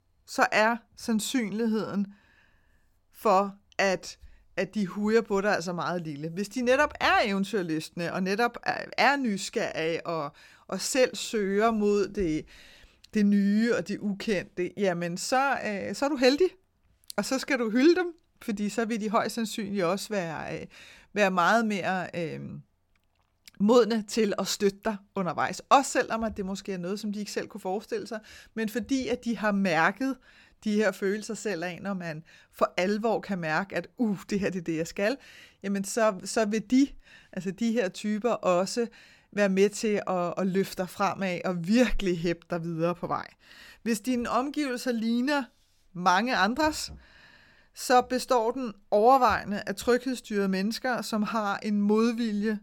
så er sandsynligheden for, at, at de huer på dig, altså meget lille. Hvis de netop er eventyrløsne, og netop er, er nysgerrige af, og, og selv søger mod det, det nye og det ukendte, jamen så, så er du heldig, og så skal du hylde dem fordi så vil de højst sandsynligt også være, øh, være meget mere øh, modne til at støtte dig undervejs. Også selvom at det måske er noget, som de ikke selv kunne forestille sig, men fordi at de har mærket de her følelser selv af, når man for alvor kan mærke, at uh, det her det er det, jeg skal, jamen så, så vil de altså de her typer også være med til at, at løfte dig fremad og virkelig hæppe dig videre på vej. Hvis dine omgivelser ligner mange andres, så består den overvejende af tryghedsstyrede mennesker, som har en modvilje